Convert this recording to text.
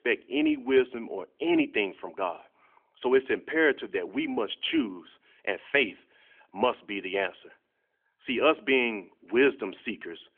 any wisdom or anything from God. So it's imperative that we must choose, and faith must be the answer. See, us being wisdom seekers,